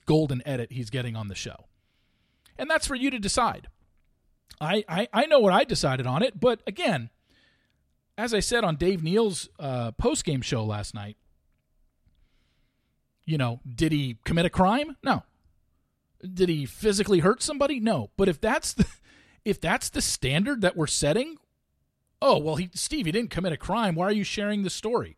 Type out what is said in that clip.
golden edit he's getting on the show. And that's for you to decide. I, I I know what I decided on it, but again, as I said on Dave Neal's uh, post game show last night, you know, did he commit a crime? No. Did he physically hurt somebody? No. But if that's the if that's the standard that we're setting, oh well, he, Steve, he didn't commit a crime. Why are you sharing the story?